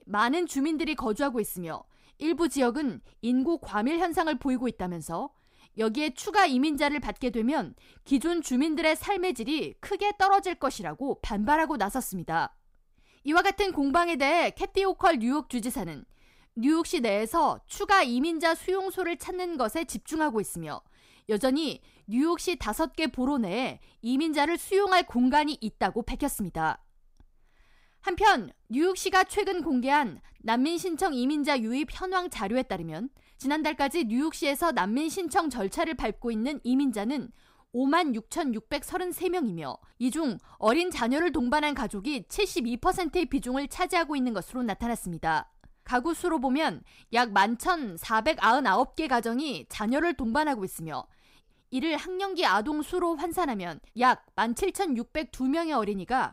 많은 주민들이 거주하고 있으며 일부 지역은 인구 과밀 현상을 보이고 있다면서 여기에 추가 이민자를 받게 되면 기존 주민들의 삶의 질이 크게 떨어질 것이라고 반발하고 나섰습니다. 이와 같은 공방에 대해 캡디오컬 뉴욕 주지사는 뉴욕 시내에서 추가 이민자 수용소를 찾는 것에 집중하고 있으며 여전히 뉴욕 시 다섯 개 보로 내에 이민자를 수용할 공간이 있다고 밝혔습니다. 한편, 뉴욕시가 최근 공개한 난민신청 이민자 유입 현황 자료에 따르면, 지난달까지 뉴욕시에서 난민신청 절차를 밟고 있는 이민자는 56,633명이며, 만이중 어린 자녀를 동반한 가족이 72%의 비중을 차지하고 있는 것으로 나타났습니다. 가구수로 보면, 약 11,499개 가정이 자녀를 동반하고 있으며, 이를 학년기 아동 수로 환산하면 약 17,602명의 어린이가